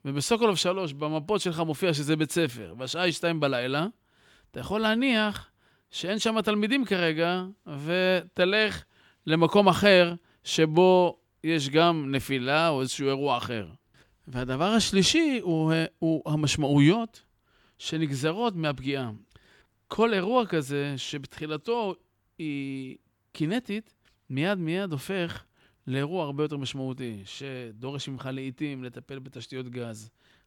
ובסוקולוב 3 במפות שלך מופיע שזה בית ספר, והשעה היא 2 בלילה, אתה יכול להניח שאין שם תלמידים כרגע, ותלך למקום אחר שבו... יש גם נפילה או איזשהו אירוע אחר. והדבר השלישי הוא, הוא המשמעויות שנגזרות מהפגיעה. כל אירוע כזה, שבתחילתו היא קינטית, מיד מיד הופך לאירוע הרבה יותר משמעותי, שדורש ממך לעיתים לטפל בתשתיות גז,